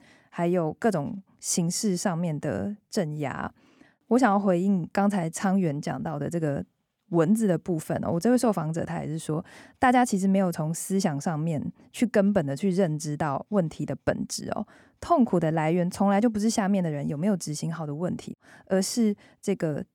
还有各种形式上面的镇压，我想要回应刚才昌源讲到的这个文字的部分哦。我这位受访者他也是说，大家其实没有从思想上面去根本的去认知到问题的本质哦。痛苦的来源从来就不是下面的人有没有执行好的问题，而是这个